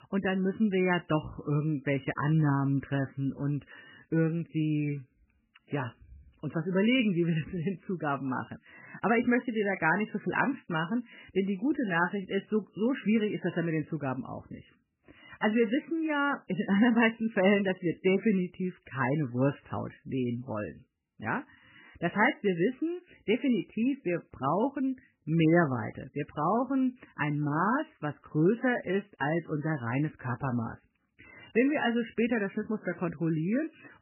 und dann müssen wir ja doch irgendwelche Annahmen treffen und irgendwie ja, uns was überlegen, wie wir das mit den Zugaben machen. Aber ich möchte dir da gar nicht so viel Angst machen, denn die gute Nachricht ist, so, so schwierig ist das ja mit den Zugaben auch nicht. Also wir wissen ja in den allermeisten Fällen, dass wir definitiv keine Wursthaut nähen wollen. Ja, das heißt, wir wissen definitiv, wir brauchen Mehrweite. Wir brauchen ein Maß, was größer ist als unser reines Körpermaß. Wenn wir also später das Schnittmuster kontrollieren